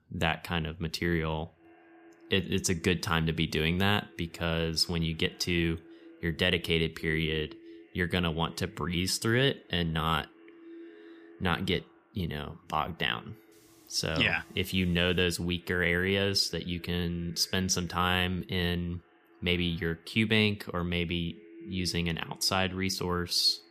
that kind of material. It, it's a good time to be doing that because when you get to your dedicated period, you're going to want to breeze through it and not, not get, you know, bogged down. So yeah. if you know those weaker areas that you can spend some time in, maybe your Q bank or maybe using an outside resource,